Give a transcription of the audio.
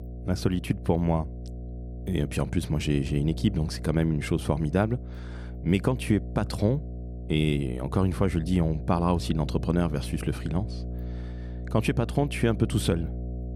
la solitude pour moi. Et puis en plus, moi j'ai, j'ai une équipe, donc c'est quand même une chose formidable. Mais quand tu es patron, et encore une fois je le dis, on parlera aussi de l'entrepreneur versus le freelance. Quand tu es patron, tu es un peu tout seul.